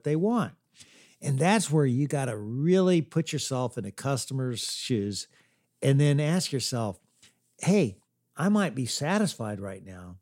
they want. And that's where you got to really put yourself in a customer's shoes and then ask yourself, hey, I might be satisfied right now,